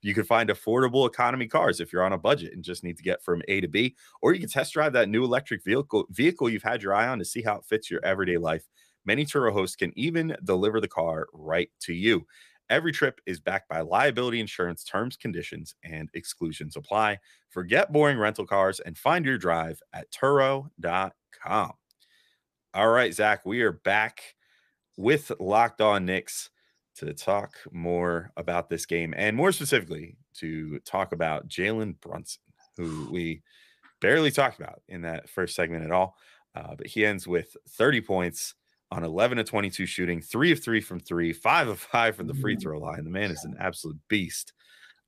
you can find affordable economy cars if you're on a budget and just need to get from A to B or you can test drive that new electric vehicle vehicle you've had your eye on to see how it fits your everyday life Many Turo hosts can even deliver the car right to you. Every trip is backed by liability insurance, terms, conditions, and exclusions apply. Forget boring rental cars and find your drive at Turo.com. All right, Zach, we are back with Locked On Knicks to talk more about this game and more specifically to talk about Jalen Brunson, who we barely talked about in that first segment at all, uh, but he ends with 30 points. On 11 of 22 shooting, three of three from three, five of five from the free throw line. The man is an absolute beast.